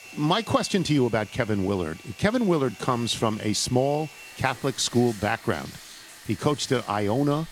My question to you about Kevin Willard Kevin Willard comes from a small Catholic school background. He coached at Iona,